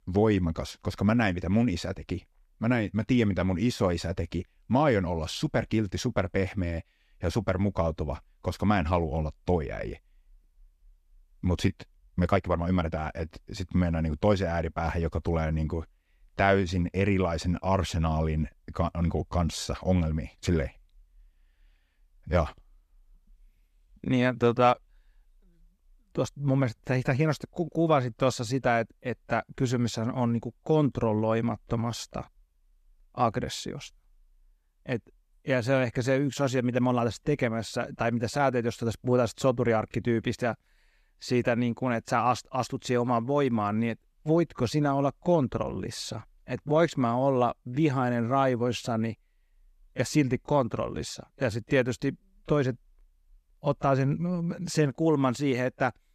voimakas, koska mä näin, mitä mun isä teki. Mä, mä tiedän, mitä mun iso isä teki. Mä aion olla superkilti, superpehmeä ja supermukautuva, koska mä en halua olla toi äijä. Mut sitten me kaikki varmaan ymmärretään, että sit me mennään niinku toiseen ääripäähän, joka tulee niinku täysin erilaisen arsenaalin ka- niinku kanssa ongelmia sille. Joo. Niin ja, tota, tuosta mun mielestä, hienosti ku- kuvasit tuossa sitä, et, että kysymys on niinku kontrolloimattomasta aggressiosta. Et, ja se on ehkä se yksi asia, mitä me ollaan tässä tekemässä, tai mitä sä teet, jos te tässä puhutaan soturiarkkityypistä siitä, niin että sä astut siihen omaan voimaan, niin et voitko sinä olla kontrollissa? Voinko mä olla vihainen raivoissani ja silti kontrollissa? Ja sitten tietysti toiset ottaa sen, sen kulman siihen, että